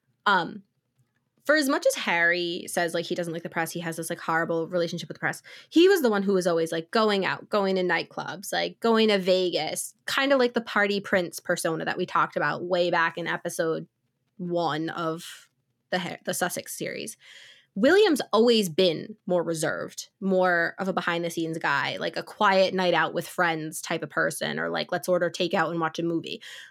Um, for as much as Harry says like he doesn't like the press, he has this like horrible relationship with the press. He was the one who was always like going out, going to nightclubs, like going to Vegas, kind of like the party prince persona that we talked about way back in episode one of the the Sussex series. William's always been more reserved, more of a behind the scenes guy, like a quiet night out with friends type of person or like let's order takeout and watch a movie.